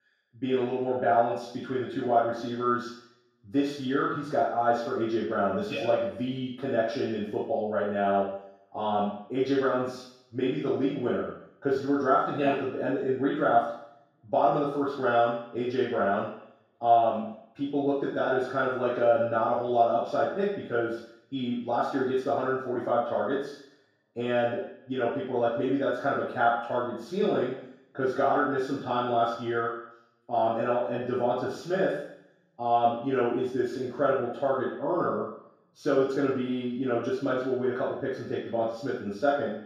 being a little more balanced between the two wide receivers. This year, he's got eyes for AJ Brown. This is yeah. like the connection in football right now. Um, AJ Brown's maybe the league winner because you were drafting him yeah. at the end in redraft bottom of the first round aj brown um, people looked at that as kind of like a not a whole lot of upside pick because he last year he gets to 145 targets and you know people were like maybe that's kind of a cap target ceiling because goddard missed some time last year um, and all, and devonta smith um, you know is this incredible target earner so it's going to be you know just might as well wait a couple picks and take devonta smith in the second